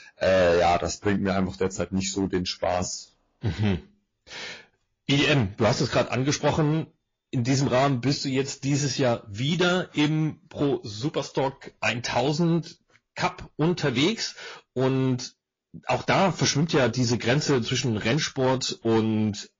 äh, ja, das bringt mir einfach derzeit nicht so den Spaß. Mhm. IDM, du hast es gerade angesprochen. In diesem Rahmen bist du jetzt dieses Jahr wieder im Pro Superstock 1000 Cup unterwegs. Und auch da verschwimmt ja diese Grenze zwischen Rennsport und